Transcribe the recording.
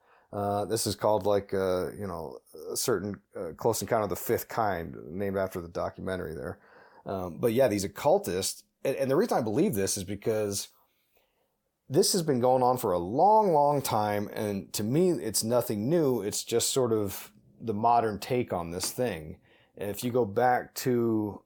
this is called like, uh, you know, a certain uh, Close Encounter of the Fifth Kind, named after the documentary there. Um, but yeah, these occultists, and, and the reason I believe this is because this has been going on for a long, long time. And to me, it's nothing new. It's just sort of the modern take on this thing. And if you go back to